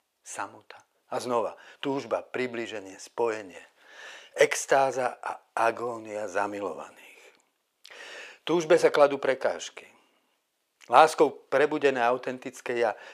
samota. A znova, túžba, priblíženie, spojenie, Extáza a agónia zamilovaných. Túžbe sa kladú prekážky. Láskou prebudené autentické ja